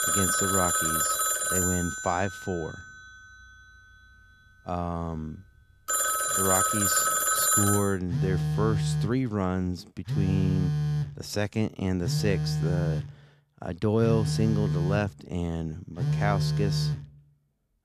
against the Rockies. They win five four. Um the Rockies scored their first three runs between the second and the sixth. the uh, Doyle singled to left and Makowskis